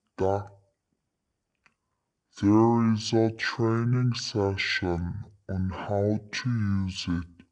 There is a training session on how to use it.